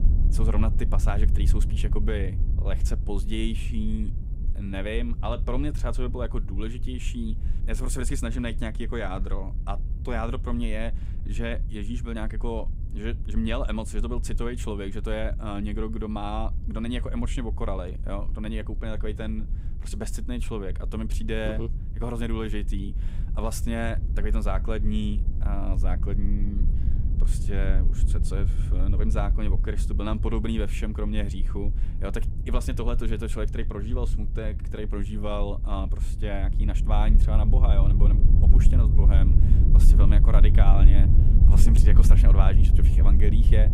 jsou zrovna ty pasáže, které jsou spíš jakoby lehce pozdější, nevím, ale pro mě třeba, co by bylo jako důležitější, já se prostě vždycky snažím najít nějaký jako jádro a to jádro pro mě je, že Ježíš byl nějak jako, že, že měl emoce, že to byl citový člověk, že to je někdo, kdo má, kdo není jako emočně okoralej, jo? kdo není jako úplně takový ten prostě bezcitný člověk a to mi přijde mm-hmm. jako hrozně důležitý a vlastně takový ten základní základní Prostě už je v Novém zákoně o Kristu, byl nám podobný ve všem kromě hříchu. Jo, tak i vlastně tohleto, že je to člověk, který prožíval smutek, který prožíval prostě jaký naštvání třeba na Boha, jo, nebo opuštěnost Bohem, vlastně velmi jako radikálně a vlastně mě přijde jako strašně odvážný, že to v těch evangelích je,